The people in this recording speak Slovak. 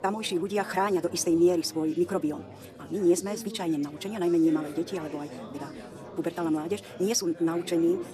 tamojší ľudia chránia do istej miery svoj mikrobióm. Ale my nie sme zvyčajne naučenia, najmä nie malé deti, alebo aj teda pubertálna mládež, nie sú naučení